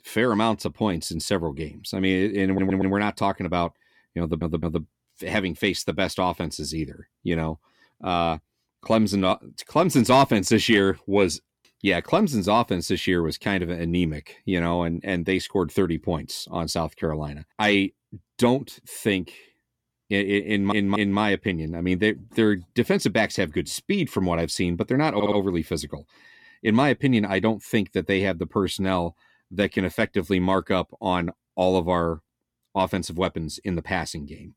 fair amounts of points in several games. I mean, and we're not talking about you know the having faced the best offenses either. You know, uh, Clemson Clemson's offense this year was. Yeah, Clemson's offense this year was kind of anemic, you know, and and they scored 30 points on South Carolina. I don't think, in, in my opinion, I mean, they, their defensive backs have good speed from what I've seen, but they're not overly physical. In my opinion, I don't think that they have the personnel that can effectively mark up on all of our offensive weapons in the passing game.